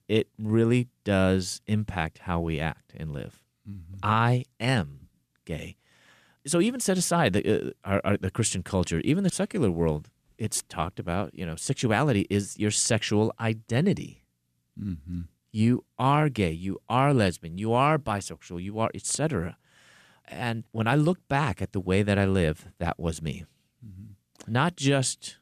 it really does impact how we act and live. Mm-hmm. I am gay. So, even set aside the, uh, our, our, the Christian culture, even the secular world, it's talked about, you know, sexuality is your sexual identity. Mm-hmm. You are gay, you are lesbian, you are bisexual, you are, et cetera. And when I look back at the way that I live, that was me. Mm-hmm. Not just